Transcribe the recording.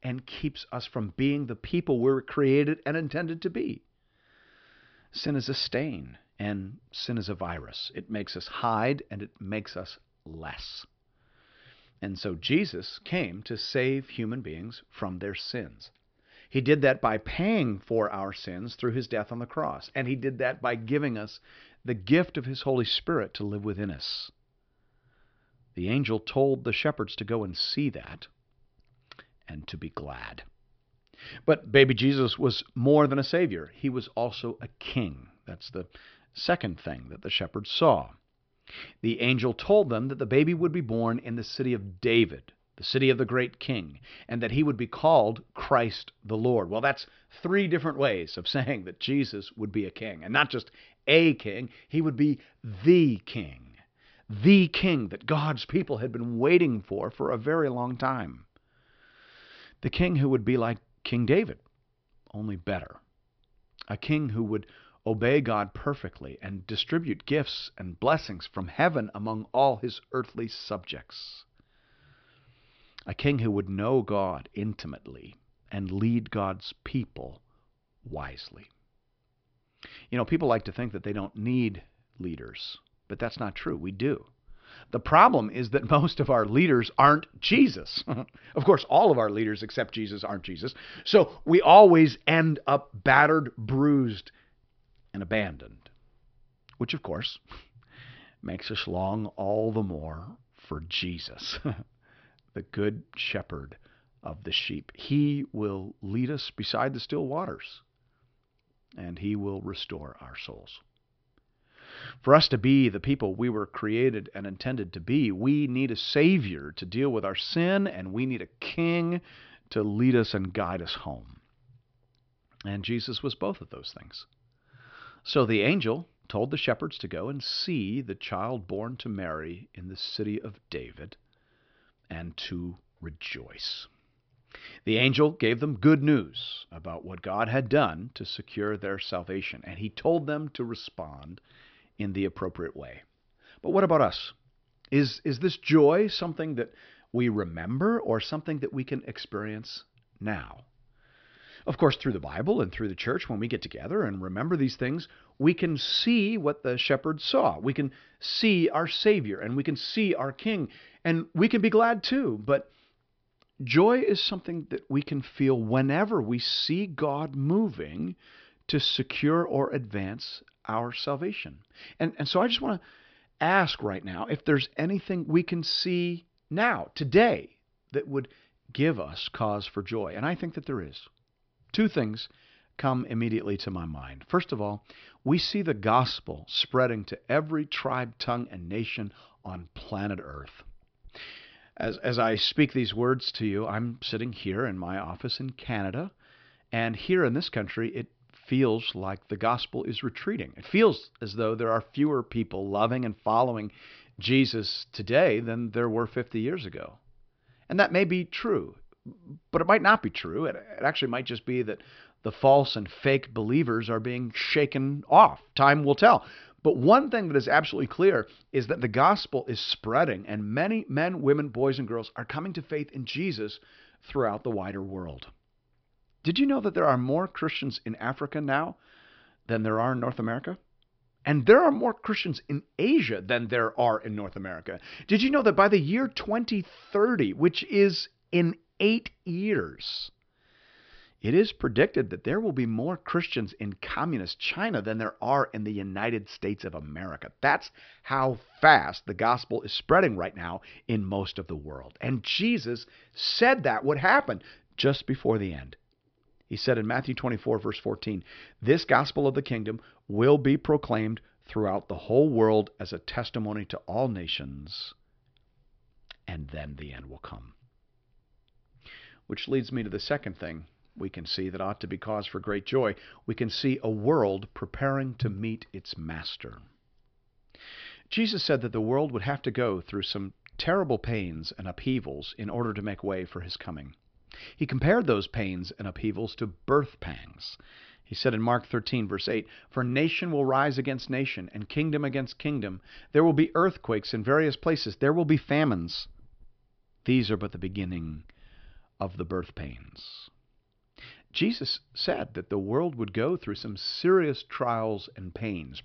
and keeps us from being the people we we're created and intended to be. Sin is a stain and sin is a virus. It makes us hide and it makes us less. And so Jesus came to save human beings from their sins. He did that by paying for our sins through his death on the cross. And he did that by giving us the gift of his Holy Spirit to live within us. The angel told the shepherds to go and see that and to be glad. But baby Jesus was more than a savior, he was also a king. That's the second thing that the shepherds saw. The angel told them that the baby would be born in the city of David, the city of the great king, and that he would be called Christ the Lord. Well, that's three different ways of saying that Jesus would be a king, and not just a king, he would be the king. The king that God's people had been waiting for for a very long time. The king who would be like King David, only better. A king who would obey God perfectly and distribute gifts and blessings from heaven among all his earthly subjects. A king who would know God intimately and lead God's people wisely. You know, people like to think that they don't need leaders. But that's not true. We do. The problem is that most of our leaders aren't Jesus. of course, all of our leaders except Jesus aren't Jesus. So we always end up battered, bruised, and abandoned, which of course makes us long all the more for Jesus, the good shepherd of the sheep. He will lead us beside the still waters and he will restore our souls. For us to be the people we were created and intended to be, we need a savior to deal with our sin and we need a king to lead us and guide us home. And Jesus was both of those things. So the angel told the shepherds to go and see the child born to Mary in the city of David and to rejoice. The angel gave them good news about what God had done to secure their salvation and he told them to respond. In the appropriate way. But what about us? Is, is this joy something that we remember or something that we can experience now? Of course, through the Bible and through the church, when we get together and remember these things, we can see what the shepherds saw. We can see our Savior and we can see our King and we can be glad too. But joy is something that we can feel whenever we see God moving to secure or advance. Our salvation. And, and so I just want to ask right now if there's anything we can see now, today, that would give us cause for joy. And I think that there is. Two things come immediately to my mind. First of all, we see the gospel spreading to every tribe, tongue, and nation on planet Earth. As, as I speak these words to you, I'm sitting here in my office in Canada, and here in this country, it Feels like the gospel is retreating. It feels as though there are fewer people loving and following Jesus today than there were 50 years ago. And that may be true, but it might not be true. It actually might just be that the false and fake believers are being shaken off. Time will tell. But one thing that is absolutely clear is that the gospel is spreading, and many men, women, boys, and girls are coming to faith in Jesus throughout the wider world. Did you know that there are more Christians in Africa now than there are in North America? And there are more Christians in Asia than there are in North America. Did you know that by the year 2030, which is in eight years, it is predicted that there will be more Christians in communist China than there are in the United States of America? That's how fast the gospel is spreading right now in most of the world. And Jesus said that would happen just before the end. He said in Matthew 24, verse 14, this gospel of the kingdom will be proclaimed throughout the whole world as a testimony to all nations, and then the end will come. Which leads me to the second thing we can see that ought to be cause for great joy. We can see a world preparing to meet its master. Jesus said that the world would have to go through some terrible pains and upheavals in order to make way for his coming. He compared those pains and upheavals to birth pangs. He said in Mark 13, verse 8, For nation will rise against nation and kingdom against kingdom. There will be earthquakes in various places. There will be famines. These are but the beginning of the birth pains. Jesus said that the world would go through some serious trials and pains